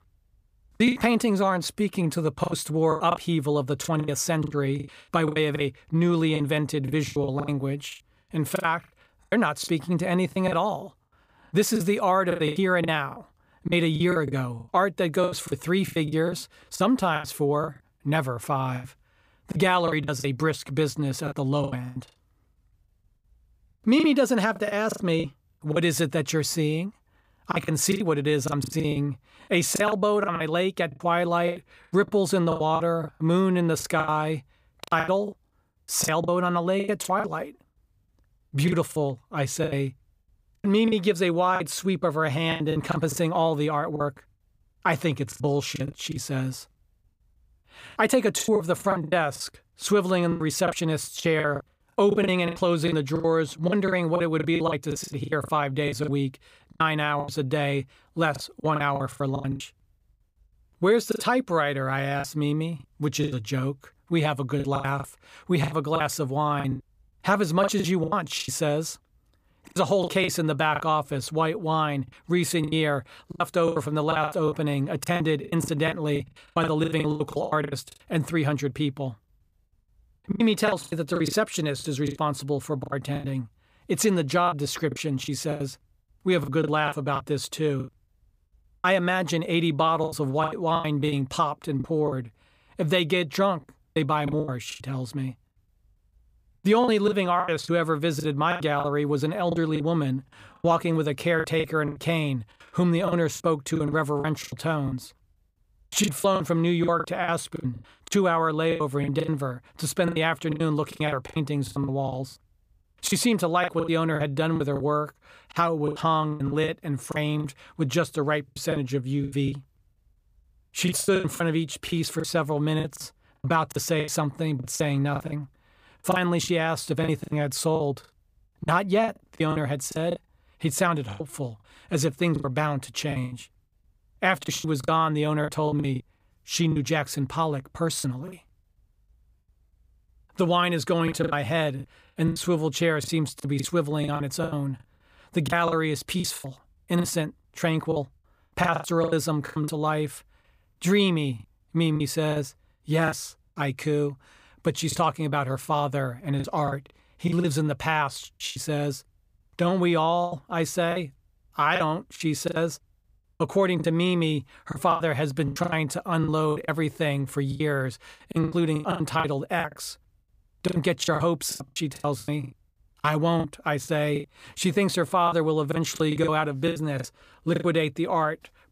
These paintings aren't speaking to the post war upheaval of the 20th century by way of a newly invented visual language. In fact, they're not speaking to anything at all. This is the art of the here and now, made a year ago, art that goes for three figures, sometimes four, never five. The gallery does a brisk business at the low end. Mimi doesn't have to ask me, What is it that you're seeing? I can see what it is I'm seeing. A sailboat on a lake at twilight, ripples in the water, moon in the sky. Title Sailboat on a Lake at Twilight. Beautiful, I say. But Mimi gives a wide sweep of her hand, encompassing all the artwork. I think it's bullshit, she says. I take a tour of the front desk, swiveling in the receptionist's chair, opening and closing the drawers, wondering what it would be like to sit here five days a week, nine hours a day, less one hour for lunch. Where's the typewriter? I ask Mimi, which is a joke. We have a good laugh. We have a glass of wine. Have as much as you want, she says. There's a whole case in the back office white wine, recent year, left over from the last opening, attended, incidentally, by the living local artist and 300 people. Mimi tells me that the receptionist is responsible for bartending. It's in the job description, she says. We have a good laugh about this, too. I imagine 80 bottles of white wine being popped and poured. If they get drunk, they buy more, she tells me. The only living artist who ever visited my gallery was an elderly woman walking with a caretaker and a cane, whom the owner spoke to in reverential tones. She'd flown from New York to Aspen, two hour layover in Denver, to spend the afternoon looking at her paintings on the walls. She seemed to like what the owner had done with her work, how it was hung and lit and framed with just the right percentage of UV. She'd stood in front of each piece for several minutes, about to say something but saying nothing. Finally, she asked if anything had sold. Not yet, the owner had said. He'd sounded hopeful, as if things were bound to change. After she was gone, the owner told me she knew Jackson Pollock personally. The wine is going to my head, and the swivel chair seems to be swiveling on its own. The gallery is peaceful, innocent, tranquil. Pastoralism come to life. Dreamy, Mimi says. Yes, I coo. But she's talking about her father and his art. He lives in the past, she says. Don't we all? I say. I don't, she says. According to Mimi, her father has been trying to unload everything for years, including Untitled X. Don't get your hopes up, she tells me. I won't, I say. She thinks her father will eventually go out of business, liquidate the art,